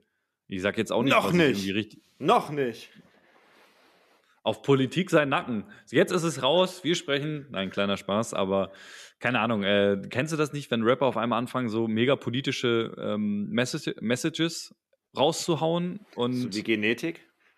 Ich sag jetzt auch nicht. Noch was nicht. Ich irgendwie richtig Noch nicht. Auf Politik seinen Nacken. Jetzt ist es raus, wir sprechen. Nein, kleiner Spaß, aber keine Ahnung. Äh, kennst du das nicht, wenn Rapper auf einmal anfangen, so mega politische ähm, Messages rauszuhauen? und die also Genetik?